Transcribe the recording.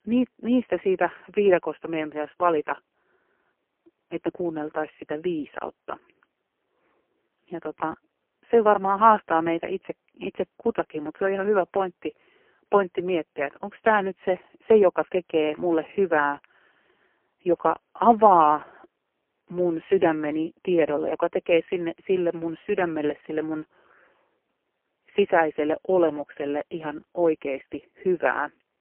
niistä siitä viidakosta meidän pitäisi valita, että me kuunneltaisiin sitä viisautta. Ja tota, se varmaan haastaa meitä itse, itse, kutakin, mutta se on ihan hyvä pointti, pointti miettiä, että onko tämä nyt se, se, joka tekee mulle hyvää, joka avaa mun sydämeni tiedolle, joka tekee sinne, sille mun sydämelle, sille mun sisäiselle olemukselle ihan oikeasti hyvää.